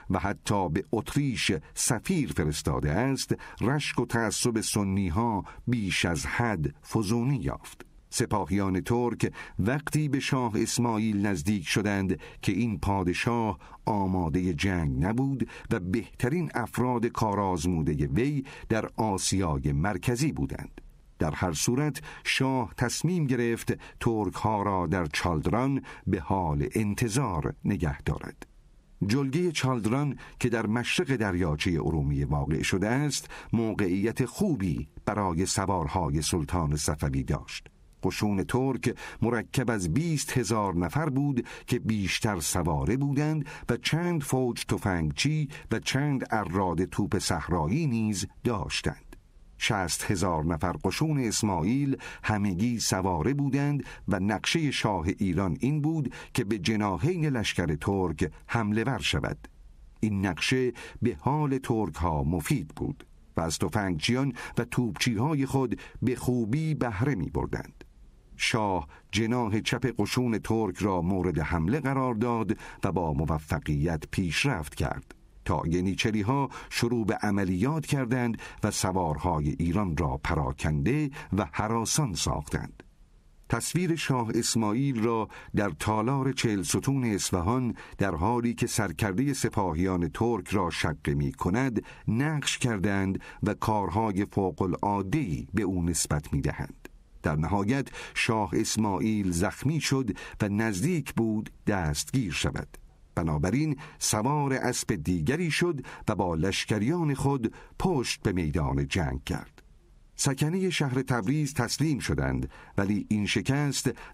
و حتی به اتریش سفیر فرستاده است رشک و تعصب سنی ها بیش از حد فزونی یافت سپاهیان ترک وقتی به شاه اسماعیل نزدیک شدند که این پادشاه آماده جنگ نبود و بهترین افراد کارازموده وی در آسیای مرکزی بودند در هر صورت شاه تصمیم گرفت ترک ها را در چالدران به حال انتظار نگه دارد. جلگه چالدران که در مشرق دریاچه ارومی واقع شده است، موقعیت خوبی برای سوارهای سلطان صفبی داشت. قشون ترک مرکب از بیست هزار نفر بود که بیشتر سواره بودند و چند فوج تفنگچی و چند اراد توپ صحرایی نیز داشتند. شست هزار نفر قشون اسماعیل همگی سواره بودند و نقشه شاه ایران این بود که به جناهین لشکر ترک حمله ور شود. این نقشه به حال ترک ها مفید بود و از توفنگچیان و توبچیهای های خود به خوبی بهره می بردند. شاه جناه چپ قشون ترک را مورد حمله قرار داد و با موفقیت پیشرفت کرد. تا ینیچری ها شروع به عملیات کردند و سوارهای ایران را پراکنده و حراسان ساختند. تصویر شاه اسماعیل را در تالار چهل ستون اسفهان در حالی که سرکرده سپاهیان ترک را شق می کند نقش کردند و کارهای فوق العاده به او نسبت می دهند. در نهایت شاه اسماعیل زخمی شد و نزدیک بود دستگیر شود. بنابراین سوار اسب دیگری شد و با لشکریان خود پشت به میدان جنگ کرد. سکنه شهر تبریز تسلیم شدند ولی این شکست